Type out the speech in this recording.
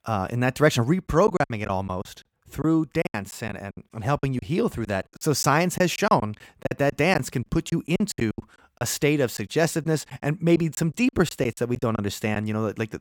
uh, in that direction reprogramming it almost through dance and, and and helping you heal through that so science has shown that that dance can put you into a state of suggestiveness, and maybe some deeper states that we don't understand, you know, like the,